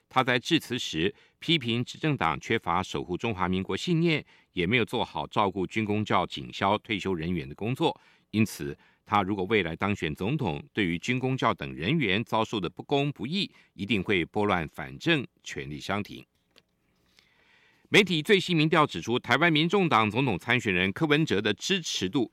他在致辞时批评执政党缺乏守护中华民国信念，也没有做好照顾军公教、警校退休人员的工作。因此，他如果未来当选总统，对于军公教等人员遭受的不公不义，一定会拨乱反正，全力相挺。媒体最新民调指出，台湾民众党总统参选人柯文哲的支持度